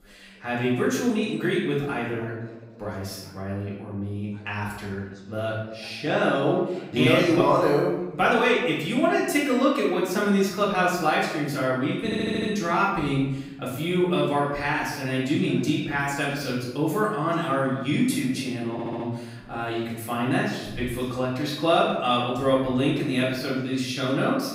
have a virtual meet and greet with either. Bryce, Riley, or me after the show. You and know you by, want to. By the way, if you want to take a look at what some of these Clubhouse live streams are, we've been dropping a few of our past, and I do mean deep past episodes over on our YouTube channel. Uh, you can find that. It's just Bigfoot Collectors Club. Uh, we'll throw up a link in the episode of these show notes.